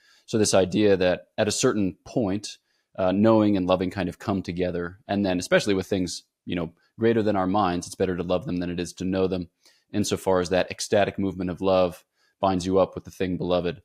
so this idea that at a certain point uh, knowing and loving kind of come together and then especially with things you know greater than our minds it's better to love them than it is to know them insofar as that ecstatic movement of love binds you up with the thing beloved